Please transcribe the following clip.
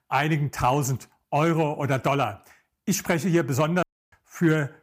einigen tausend Euro oder Dollar. Ich spreche hier besonders für